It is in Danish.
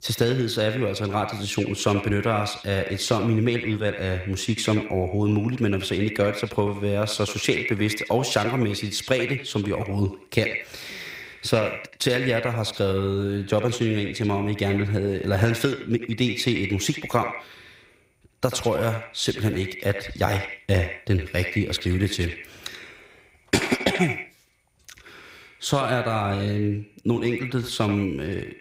Til stadighed så er vi jo altså en radiostation, som benytter os af et så minimalt udvalg af musik som overhovedet muligt, men når vi så endelig gør det, så prøver vi at være så socialt bevidste og genremæssigt spredte, som vi overhovedet kan. Så til alle jer, der har skrevet jobansøgninger ind til mig, om at I gerne ville have, have, en fed idé til et musikprogram, der tror jeg simpelthen ikke, at jeg er den rigtige at skrive det til. så er der øh, nogle enkelte, som